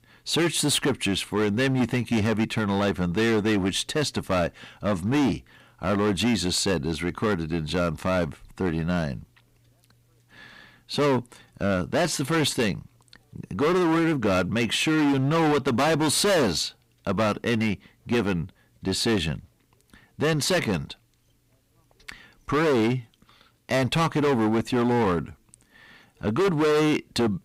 Search the Scriptures, for in them you think ye have eternal life, and there are they which testify of me. Our Lord Jesus said, as recorded in John five thirty nine. So uh, that's the first thing: go to the Word of God, make sure you know what the Bible says about any given decision. Then, second, pray and talk it over with your Lord a good way to